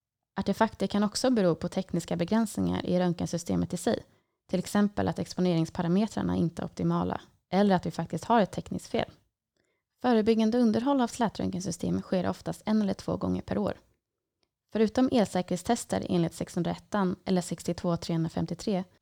Artefakter kan också bero på tekniska begränsningar i röntgensystemet i sig, till exempel att exponeringsparametrarna inte är optimala, eller att vi faktiskt har ett tekniskt fel. Förebyggande underhåll av slätröntgensystem sker oftast en eller två gånger per år. Förutom elsäkerhetstester enligt 601an eller 62353